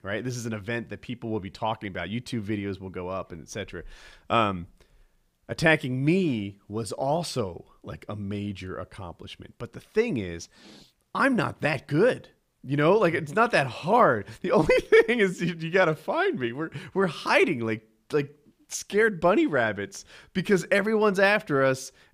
right? This is an event that people will be talking about. YouTube videos will go up and et cetera. Um, attacking me was also like a major accomplishment. But the thing is, I'm not that good. You know, like it's not that hard. The only thing is, you, you got to find me. We're, we're hiding like, like scared bunny rabbits because everyone's after us